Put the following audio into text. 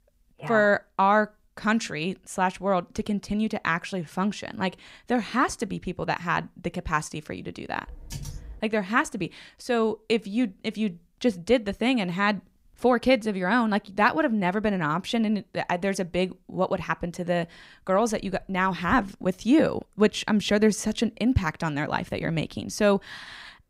for our country slash world to continue to actually function like there has to be people that had the capacity for you to do that like there has to be so if you if you just did the thing and had Four kids of your own, like that would have never been an option. And there's a big what would happen to the girls that you now have with you, which I'm sure there's such an impact on their life that you're making. So